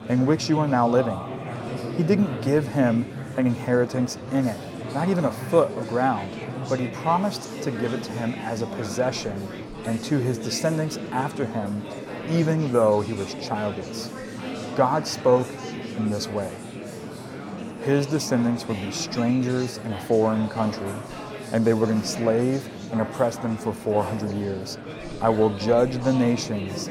in which you are now living. He didn't give him an inheritance in it, not even a foot of ground. But he promised to give it to him as a possession and to his descendants after him, even though he was childless. God spoke in this way His descendants would be strangers in a foreign country, and they would enslave and oppress them for 400 years. I will judge the nations